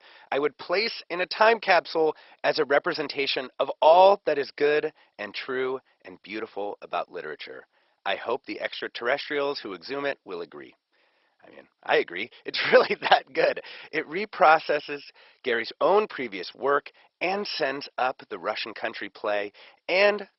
I would place in a time capsule as a representation of all that is good and true and beautiful about literature. I hope the extraterrestrials who exhume it will agree. I mean, I agree. It's really that good. It reprocesses Gary's own previous work and sends up the Russian country play and